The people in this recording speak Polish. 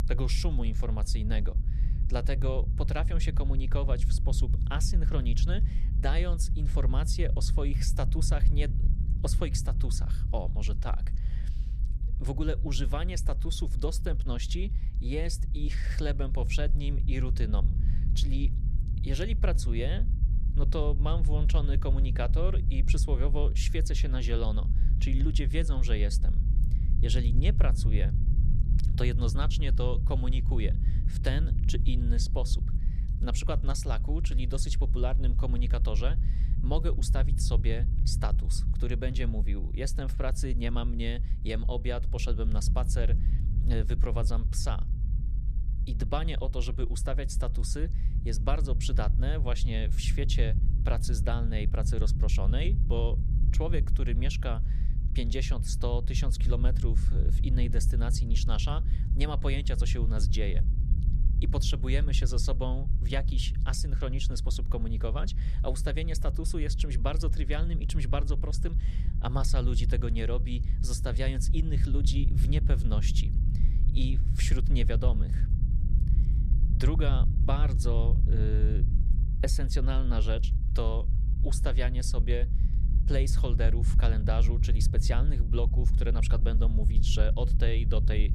tego szumu informacyjnego. Dlatego potrafią się komunikować w sposób asynchroniczny, dając informacje o swoich statusach, nie, o swoich statusach, o, może tak. W ogóle używanie statusów dostępności jest ich chlebem powszednim i rutyną. Czyli jeżeli pracuję, no to mam włączony komunikator i przysłowiowo świecę się na zielono, czyli ludzie wiedzą, że jestem jeżeli nie pracuje to jednoznacznie to komunikuje w ten czy inny sposób na przykład na Slacku czyli dosyć popularnym komunikatorze mogę ustawić sobie status który będzie mówił jestem w pracy nie ma mnie jem obiad poszedłem na spacer wyprowadzam psa i dbanie o to żeby ustawiać statusy jest bardzo przydatne właśnie w świecie pracy zdalnej pracy rozproszonej bo człowiek który mieszka 50-100 tysiąc kilometrów w innej destynacji niż nasza, nie ma pojęcia, co się u nas dzieje. I potrzebujemy się ze sobą w jakiś asynchroniczny sposób komunikować, a ustawienie statusu jest czymś bardzo trywialnym i czymś bardzo prostym, a masa ludzi tego nie robi, zostawiając innych ludzi w niepewności i wśród niewiadomych. Druga bardzo yy, esencjonalna rzecz to ustawianie sobie placeholderów w kalendarzu, czyli specjalnych bloków, które na przykład będą mówić, że od tej do tej